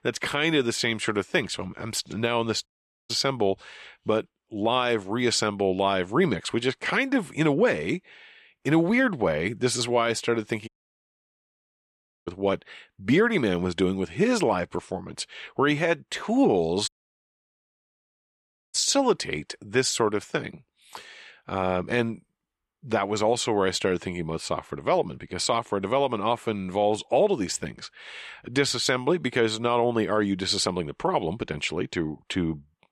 That's kind. Kind of the same sort of thing. So I'm, I'm now in this disassemble, but live reassemble, live remix, which is kind of, in a way, in a weird way. This is why I started thinking with what Beardy Man was doing with his live performance, where he had tools facilitate this sort of thing, um, and. That was also where I started thinking about software development, because software development often involves all of these things disassembly because not only are you disassembling the problem potentially to to